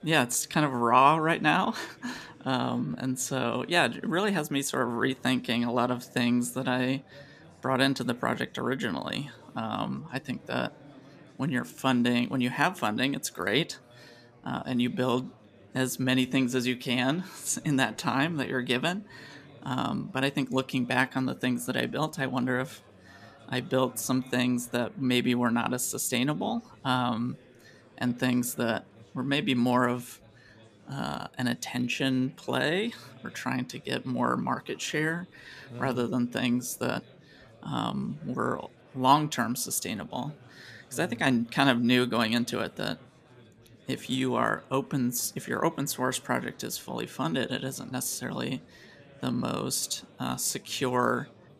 um, yeah, it's kind of raw right now. Um, and so, yeah, it really has me sort of rethinking a lot of things that I brought into the project originally. Um, I think that when you're funding, when you have funding, it's great uh, and you build as many things as you can in that time that you're given. Um, but i think looking back on the things that i built i wonder if i built some things that maybe were not as sustainable um, and things that were maybe more of uh, an attention play or trying to get more market share mm-hmm. rather than things that um, were long-term sustainable because mm-hmm. i think i'm kind of knew going into it that if you are open if your open source project is fully funded it isn't necessarily the most uh, secure